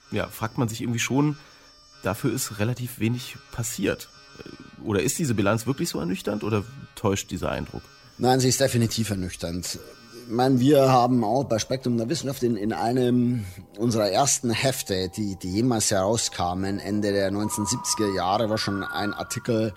ja, fragt man sich irgendwie schon, dafür ist relativ wenig passiert. Oder ist diese Bilanz wirklich so ernüchternd oder täuscht dieser Eindruck? Nein, sie ist definitiv ernüchternd. Ich meine, wir haben auch bei Spektrum der Wissenschaft in, in einem unserer ersten Hefte, die, die jemals herauskamen, Ende der 1970er Jahre, war schon ein Artikel